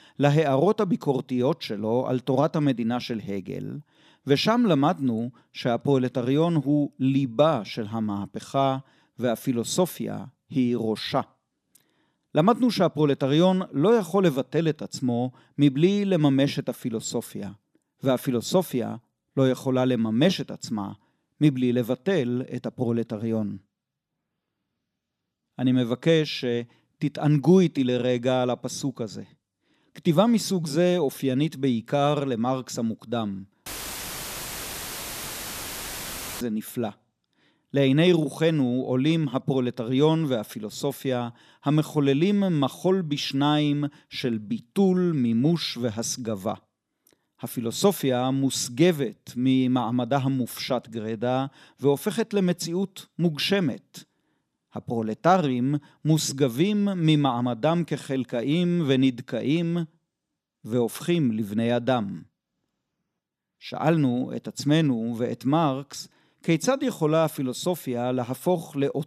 להערות הביקורתיות שלו על תורת המדינה של הגל, ושם למדנו שהפרולטריון הוא ליבה של המהפכה והפילוסופיה היא ראשה. למדנו שהפרולטריון לא יכול לבטל את עצמו מבלי לממש את הפילוסופיה. והפילוסופיה לא יכולה לממש את עצמה מבלי לבטל את הפרולטריון. אני מבקש שתתענגו איתי לרגע על הפסוק הזה. כתיבה מסוג זה אופיינית בעיקר למרקס המוקדם, זה נפלא. לעיני רוחנו עולים הפרולטריון והפילוסופיה, המחוללים מחול בשניים של ביטול, מימוש והסגבה. הפילוסופיה מושגבת ממעמדה המופשט גרידא והופכת למציאות מוגשמת. הפרולטרים מושגבים ממעמדם כחלקאים ונדכאים והופכים לבני אדם. שאלנו את עצמנו ואת מרקס כיצד יכולה הפילוסופיה להפוך